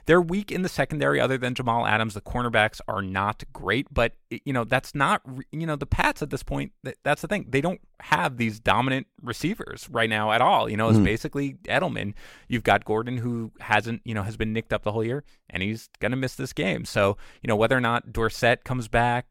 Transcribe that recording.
They're weak in the secondary. Other than Jamal Adams, the cornerbacks are not great. But you know, that's not you know the Pats at this point. That's the thing. They don't have these dominant receivers right now at all. You know, it's mm. basically Edelman. You've got Gordon, who hasn't you know has been nicked up the whole year and he's gonna miss this game so you know whether or not dorset comes back